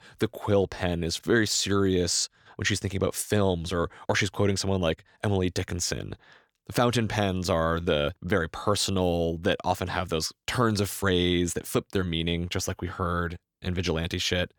The quill pen is very serious. When she's thinking about films, or or she's quoting someone like Emily Dickinson, the fountain pens are the very personal that often have those turns of phrase that flip their meaning, just like we heard in vigilante shit.